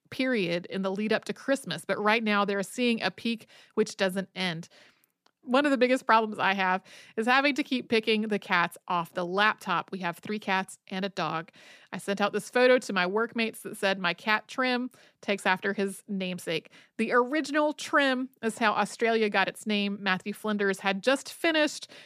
period in the lead up to Christmas, but right now they're seeing a peak which doesn't end. One of the biggest problems I have is having to keep picking the cats off the laptop. We have three cats and a dog. I sent out this photo to my workmates that said, My cat, Trim, takes after his namesake. The original Trim is how Australia got its name. Matthew Flinders had just finished